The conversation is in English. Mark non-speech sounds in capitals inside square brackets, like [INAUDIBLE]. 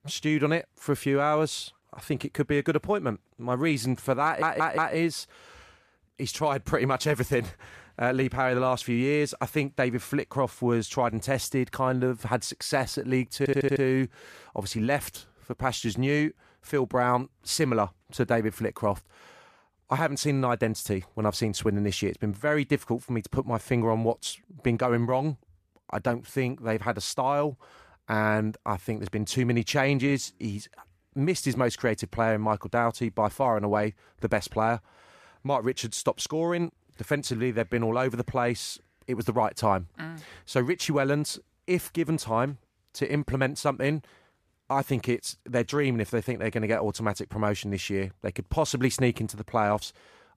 stewed on it for a few hours, I think it could be a good appointment. My reason for that is he's tried pretty much everything. [LAUGHS] Uh, Lee Perry, the last few years. I think David Flitcroft was tried and tested, kind of had success at League Two. Obviously, left for pastures new. Phil Brown, similar to David Flitcroft. I haven't seen an identity when I've seen Swindon this year. It's been very difficult for me to put my finger on what's been going wrong. I don't think they've had a style, and I think there's been too many changes. He's missed his most creative player in Michael Doughty, by far and away the best player. Mark Richards stopped scoring defensively they've been all over the place it was the right time mm. so richie wellens if given time to implement something i think it's their dream if they think they're going to get automatic promotion this year they could possibly sneak into the playoffs